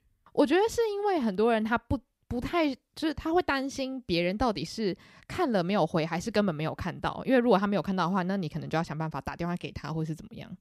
。我觉得是因为很多人他不不太，就是他会担心别人到底是看了没有回，还是根本没有看到。因为如果他没有看到的话，那你可能就要想办法打电话给他，或是怎么样